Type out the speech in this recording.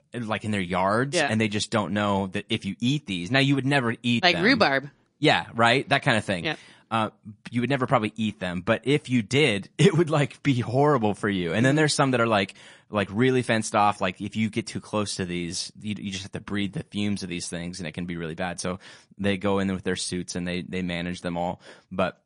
like in their yards yeah. and they just don't know that if you eat these now you would never eat like them. rhubarb yeah right that kind of thing yeah uh, you would never probably eat them, but if you did, it would like be horrible for you. And yeah. then there's some that are like, like really fenced off. Like if you get too close to these, you, you just have to breathe the fumes of these things, and it can be really bad. So they go in with their suits and they they manage them all. But